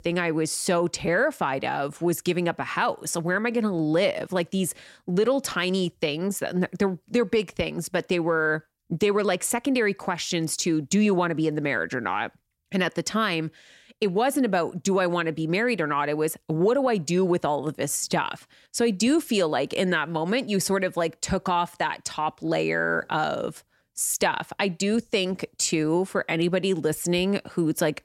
thing I was so terrified of was giving up a house. So where am I going to live? Like these little tiny things. They're they're big things, but they were they were like secondary questions to do you want to be in the marriage or not? And at the time, it wasn't about do I want to be married or not. It was what do I do with all of this stuff? So I do feel like in that moment, you sort of like took off that top layer of stuff. I do think too for anybody listening who's like